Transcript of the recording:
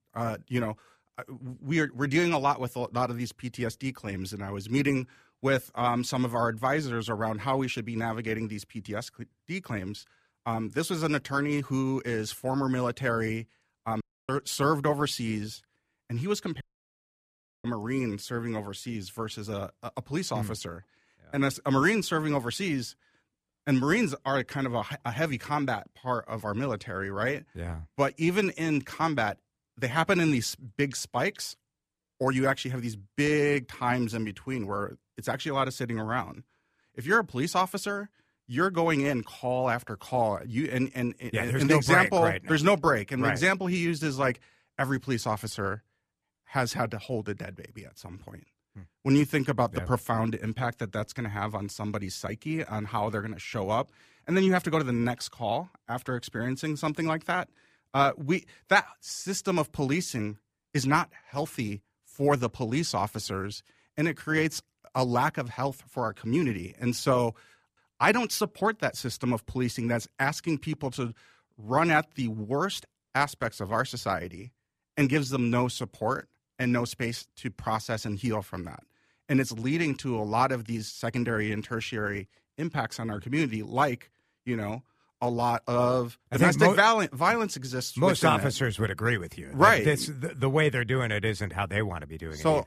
Uh, you know, we are, we're dealing a lot with a lot of these ptsd claims, and i was meeting with um, some of our advisors around how we should be navigating these ptsd claims. Um, this was an attorney who is former military, um, ser- served overseas, and he was comparing a marine serving overseas versus a, a police officer. Mm. And as a Marine serving overseas, and Marines are kind of a, a heavy combat part of our military, right? Yeah But even in combat, they happen in these big spikes, or you actually have these big times in between where it's actually a lot of sitting around. If you're a police officer, you're going in call after call. And there's example There's no break. And right. the example he used is like, every police officer has had to hold a dead baby at some point. When you think about the yeah. profound impact that that's going to have on somebody's psyche, on how they're going to show up. And then you have to go to the next call after experiencing something like that. Uh, we, that system of policing is not healthy for the police officers and it creates a lack of health for our community. And so I don't support that system of policing that's asking people to run at the worst aspects of our society and gives them no support. And no space to process and heal from that. And it's leading to a lot of these secondary and tertiary impacts on our community, like, you know, a lot of domestic I think most, violent, violence exists. Most officers it. would agree with you. Right. That, the, the way they're doing it isn't how they want to be doing so it. So